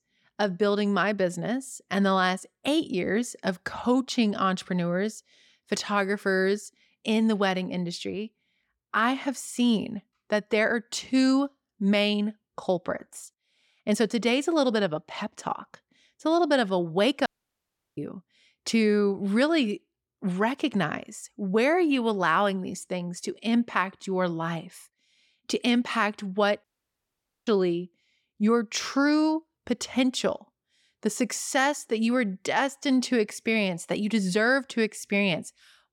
of building my business and the last eight years of coaching entrepreneurs, photographers in the wedding industry, I have seen that there are two main culprits. And so today's a little bit of a pep talk. It's a little bit of a wake up you to really recognize where are you allowing these things to impact your life, to impact what actually your true potential, the success that you are destined to experience, that you deserve to experience.